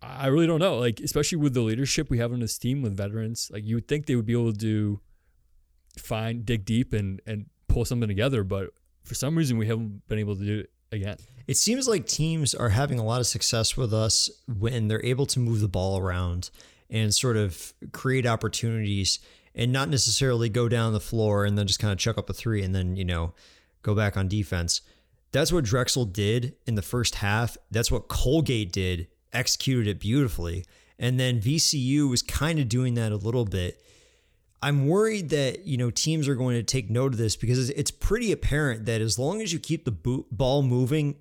I really don't know. Like, especially with the leadership we have on this team with veterans, like, you would think they would be able to find, dig deep, and, and pull something together. But for some reason, we haven't been able to do it again. It seems like teams are having a lot of success with us when they're able to move the ball around and sort of create opportunities and not necessarily go down the floor and then just kind of chuck up a three and then, you know, go back on defense that's what drexel did in the first half that's what colgate did executed it beautifully and then vcu was kind of doing that a little bit i'm worried that you know teams are going to take note of this because it's pretty apparent that as long as you keep the boot ball moving